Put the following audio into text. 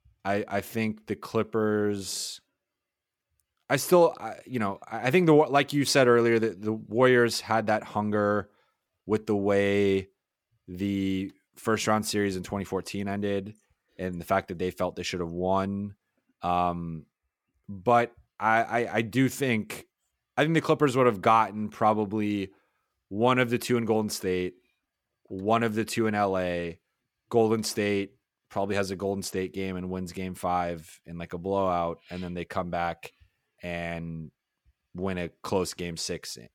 I I think the Clippers. I still, you know, I think the like you said earlier that the Warriors had that hunger with the way the first-round series in 2014 ended, and the fact that they felt they should have won. Um, But I, I, I do think, I think the Clippers would have gotten probably one of the two in Golden State. One of the two in LA, Golden State probably has a Golden State game and wins Game Five in like a blowout, and then they come back and win a close Game Six